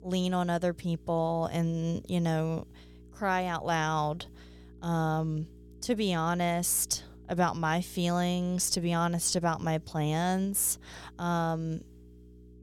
lean on other people and, you know, cry out loud. Um, to be honest about my feelings, to be honest about my plans, um,